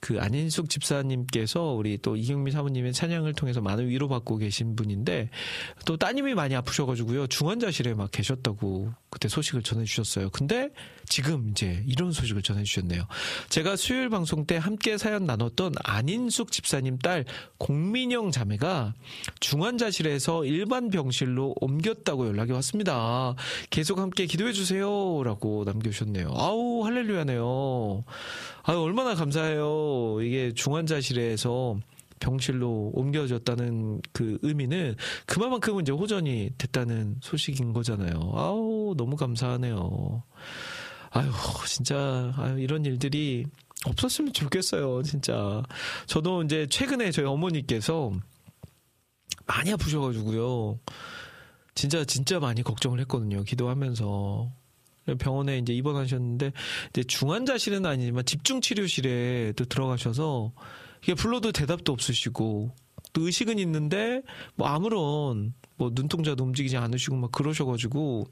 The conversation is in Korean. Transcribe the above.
그 안인숙 집사님께서 우리 또 이경미 사모님의 찬양을 통해서 많은 위로받고 계신 분인데, 또 따님이 많이 아프셔 가지고요. 중환자실에 막 계셨다고 그때 소식을 전해 주셨어요. 근데 지금 이제 이런 소식을 전해 주셨네요. 제가 수요일 방송 때 함께 사연 나눴던 안인숙 집사님 딸 공민영 자매가 중환자실에서 일반 병실로 옮겼다고 연락이 왔습니다. 계속 함께 기도해 주세요라고 남겨 주셨네요. 아우, 할렐루야네요. 아, 얼마나 감사해요. 이게 중환자실에서 병실로 옮겨졌다는 그 의미는 그만만큼 이제 호전이 됐다는 소식인 거잖아요. 아우 너무 감사하네요. 아유 진짜 아유, 이런 일들이 없었으면 좋겠어요. 진짜 저도 이제 최근에 저희 어머니께서 많이 아프셔가지고요. 진짜 진짜 많이 걱정을 했거든요. 기도하면서 병원에 이제 입원하셨는데 이제 중환자실은 아니지만 집중치료실에 또 들어가셔서. 이게 불러도 대답도 없으시고 또 의식은 있는데 뭐 아무런 뭐 눈동자도 움직이지 않으시고 막 그러셔가지고